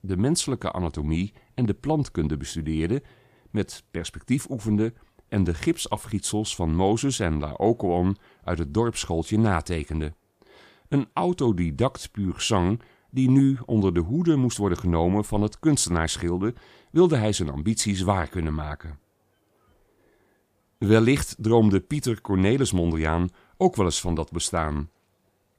de menselijke anatomie en de plantkunde bestudeerde, met perspectief oefende en de gipsafgietsels van Mozes en Laocoon... uit het dorpsschooltje natekende. Een autodidact puur zang, die nu onder de hoede moest worden genomen van het schilde, wilde hij zijn ambities waar kunnen maken. Wellicht droomde Pieter Cornelis Mondriaan ook wel eens van dat bestaan.